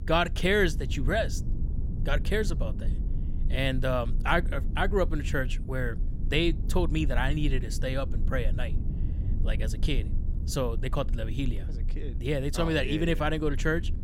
God cares that you rest. God cares about that. And um, I I grew up in a church where they told me that I needed to stay up and pray at night, like as a kid so they called the level as a kid yeah they told oh, me that yeah, even yeah. if i didn't go to church